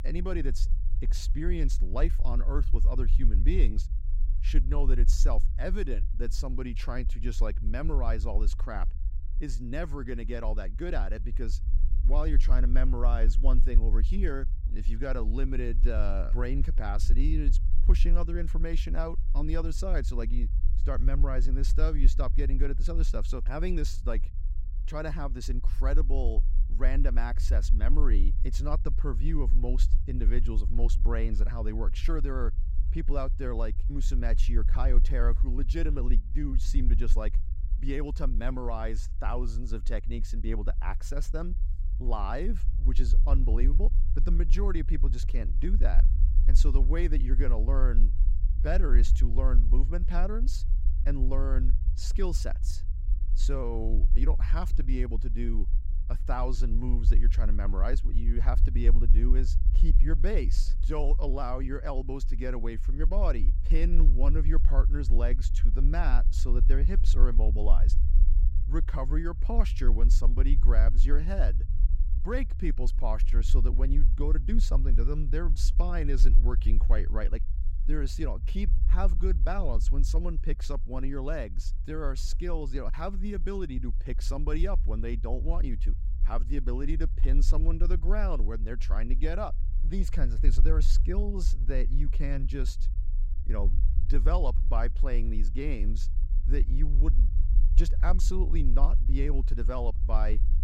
anybody that's experienced life on earth with other human beings should know that it's self-evident that somebody trying to just like memorize all this crap is never gonna get all that good at it because while you're trying to memorize one thing over here, if you've got a limited uh brain capacity, it's pushing other information out on the other side. So like you Start memorizing this stuff, you stop getting good at this other stuff. So, having this, like, try to have this incredible random access memory, it's not the purview of most individuals, of most brains and how they work. Sure, there are people out there like Musumechi or Kayotera who legitimately do seem to just like be able to memorize thousands of techniques and be able to access them live, which is unbelievable. But the majority of people just can't do that. And so, the way that you're going to learn Better is to learn movement patterns and learn skill sets. So you don't have to be able to do a thousand moves that you're trying to memorize. What you have to be able to do is keep your base. Don't allow your elbows to get away from your body. Pin one of your partner's legs to the mat so that their hips are immobilized. Recover your posture when somebody grabs your head. Break people's posture so that when you go to do something to them, their spine isn't working quite right. Like, there is you know keep have good balance when someone picks up one of your legs there are skills you know have the ability to pick somebody up when they don't want you to have the ability to pin someone to the ground when they're trying to get up these kinds of things so there are skills that you can just you know develop by playing these games that you would just absolutely not be able to develop by